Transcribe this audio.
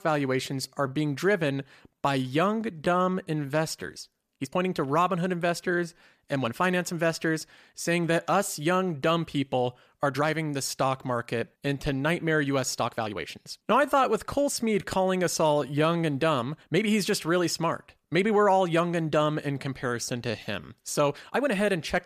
valuations are being driven by young, dumb investors. He's pointing to Robinhood investors and One Finance investors, saying that us young dumb people are driving the stock market into nightmare U.S. stock valuations. Now, I thought with Cole Smead calling us all young and dumb, maybe he's just really smart. Maybe we're all young and dumb in comparison to him. So I went ahead and